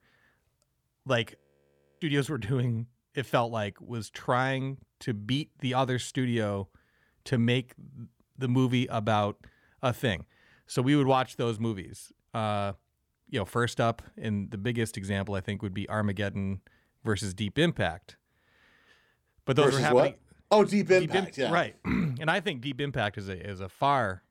like studios were doing, it felt like, was trying to beat the other studio to make the movie about a thing. So we would watch those movies. Uh, you know, first up and the biggest example, I think, would be Armageddon versus Deep Impact. But those versus were happening, what? Oh, Deep Impact, Deep, Impact yeah. Right. and I think Deep Impact is a, is a far